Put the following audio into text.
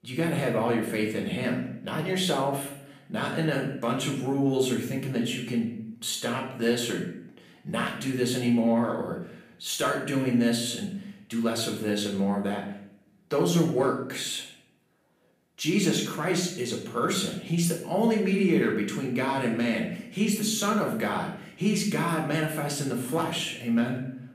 You got to have all your faith in Him, not in yourself, not in a bunch of rules or thinking that you can stop this or not do this anymore or start doing this and do less of this and more of that. Those are works. Jesus Christ is a person. He's the only mediator between God and man. He's the Son of God. He's God manifest in the flesh. Amen.